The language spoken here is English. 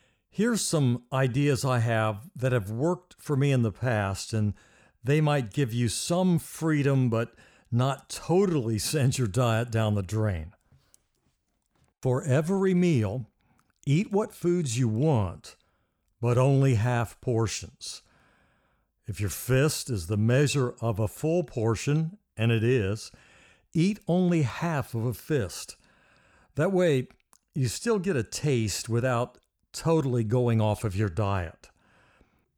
here's some ideas I have that have worked for me in the past, and they might give you some freedom but not totally send your diet down the drain. For every meal, eat what foods you want, but only half portions. If your fist is the measure of a full portion, and it is, eat only half of a fist. That way, you still get a taste without totally going off of your diet.